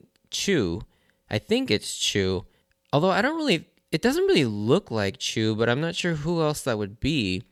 Chu. I think it's Chu. Although I don't really, it doesn't really look like Chu, but I'm not sure who else that would be.